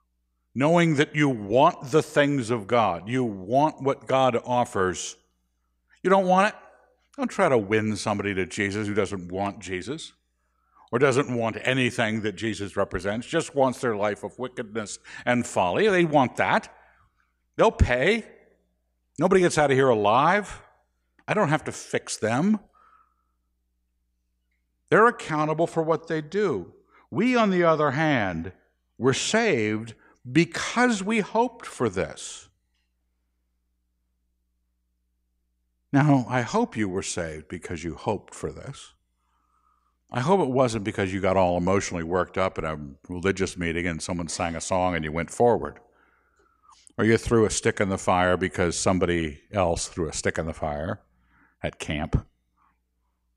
Knowing that you want the things of God, you want what God offers, you don't want it. Don't try to win somebody to Jesus who doesn't want Jesus or doesn't want anything that Jesus represents, just wants their life of wickedness and folly. They want that. They'll pay. Nobody gets out of here alive. I don't have to fix them. They're accountable for what they do. We, on the other hand, were saved because we hoped for this now i hope you were saved because you hoped for this i hope it wasn't because you got all emotionally worked up at a religious meeting and someone sang a song and you went forward or you threw a stick in the fire because somebody else threw a stick in the fire at camp